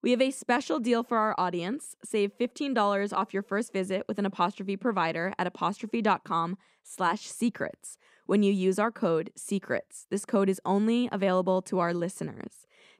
we have a special deal for our audience save $15 off your first visit with an apostrophe provider at apostrophe.com slash secrets when you use our code secrets this code is only available to our listeners